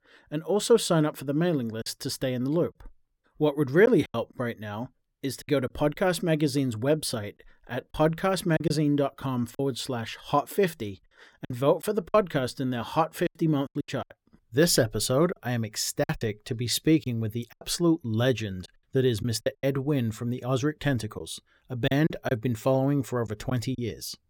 and also sign up for the mailing list to stay in the loop. what would really help right now? is to go to Podcast Magazine's website at podcastmagazine.com forward slash hot 50 and vote for the podcast in their hot 50 monthly chart. This episode, I am ecstatic to be speaking with the absolute legend that is Mr. Ed Wynn from the Osric Tentacles, a band I've been following for over 20 years.